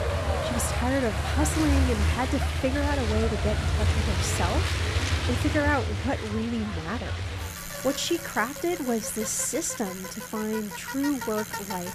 She was tired of hustling and had to figure out a way to get in touch with herself and figure out what really mattered. What she crafted was this system to find true